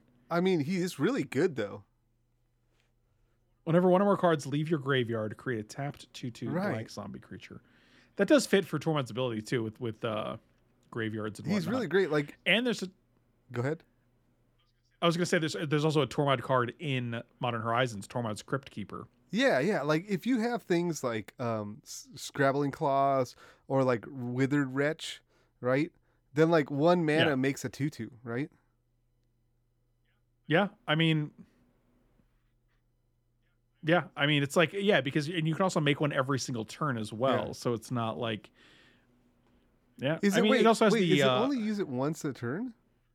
I mean, he is really good, though. Whenever one of more cards leave your graveyard, create a tapped two two like zombie creature. That does fit for Tormod's ability too, with with uh, graveyards. And He's whatnot. really great. Like, and there's a. Go ahead. I was gonna say there's there's also a Tormod card in Modern Horizons, Tormod's Crypt Keeper. Yeah, yeah. Like if you have things like um, scrabbling claws or like withered wretch, right? Then like one mana yeah. makes a tutu, right? Yeah. I mean Yeah, I mean it's like yeah, because and you can also make one every single turn as well. Yeah. So it's not like Yeah. Is I it, mean, wait, it also has wait, the, is uh, it only use it once a turn?